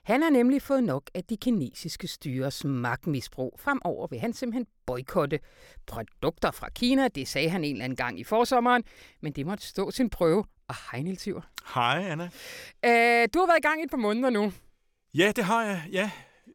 Han har nemlig fået nok af de kinesiske styres magtmisbrug. Fremover vil han simpelthen boykotte produkter fra Kina. Det sagde han en eller anden gang i forsommeren. Men det måtte stå sin prøve. Og hej, Nils Hej, Anna. Æh, du har været i gang et par måneder nu. Ja, det har jeg. Ja,